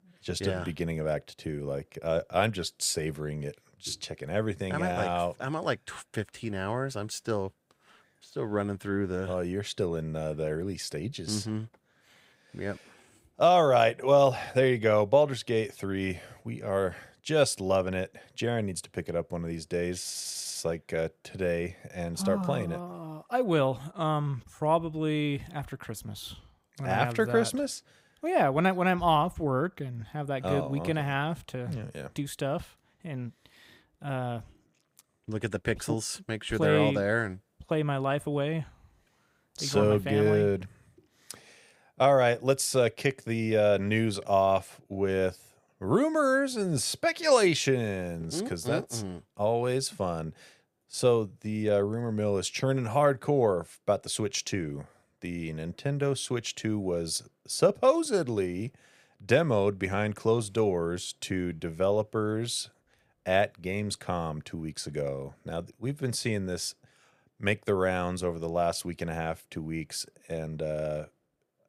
Just yeah. at the beginning of Act Two. Like uh, I'm just savoring it, just checking everything I'm out. At like, I'm at like 15 hours. I'm still still running through the. Oh, you're still in uh, the early stages. Mm-hmm. Yep. All right. Well, there you go. Baldur's Gate Three. We are just loving it. Jaron needs to pick it up one of these days, like uh, today, and start uh, playing it. I will. Um, probably after Christmas. After Christmas. Well, yeah, when I when I'm off work and have that good oh, week okay. and a half to yeah, yeah. do stuff and uh, look at the pixels, make sure play, they're all there, and play my life away. So my family. good. All right, let's uh, kick the uh, news off with rumors and speculations because mm-hmm. that's mm-hmm. always fun. So the uh, rumor mill is churning hardcore about the Switch Two. The Nintendo Switch Two was supposedly demoed behind closed doors to developers at Gamescom two weeks ago. Now we've been seeing this make the rounds over the last week and a half, two weeks, and